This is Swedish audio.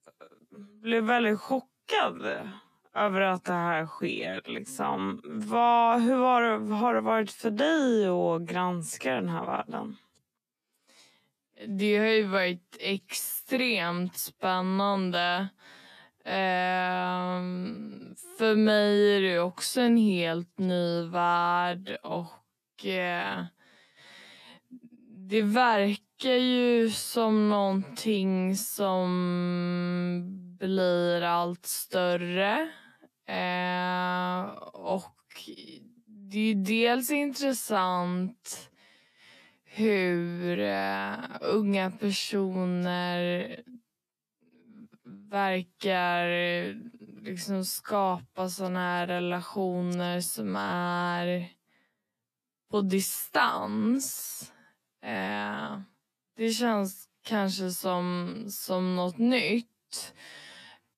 blev väldigt chockad över att det här sker. Liksom. Vad, hur har, har det varit för dig att granska den här världen? Det har ju varit extremt spännande. För mig är det också en helt ny värld och det verkar ju som någonting som blir allt större. Och det är dels intressant hur unga personer verkar liksom skapa sådana här relationer som är på distans. Det känns kanske som, som något nytt.